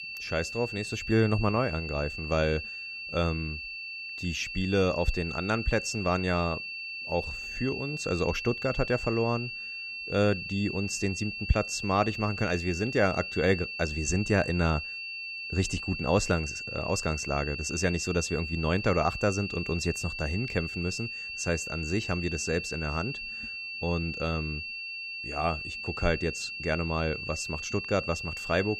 Scheiß drauf, nächstes Spiel nochmal neu angreifen, weil ähm, die Spiele auf den anderen Plätzen waren ja auch für uns, also auch Stuttgart hat ja verloren, äh, die uns den siebten Platz Madig machen können. Also wir sind ja aktuell, also wir sind ja in einer. Richtig guten Ausgangs- Ausgangslage. Das ist ja nicht so, dass wir irgendwie Neunter oder Achter sind und uns jetzt noch dahin kämpfen müssen. Das heißt, an sich haben wir das selbst in der Hand. Und ähm, ja, ich gucke halt jetzt gerne mal, was macht Stuttgart, was macht